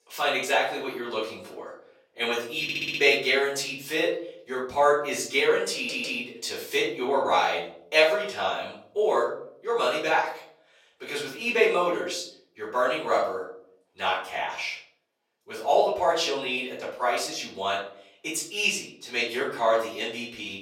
find exactly what you're looking for. And with eBay Guaranteed Fit, your part is guaranteed to fit your ride every time or your money back. Because with eBay Motors, you're burning rubber, not cash. With all the parts you'll need at the prices you want, it's easy to make your car the MVP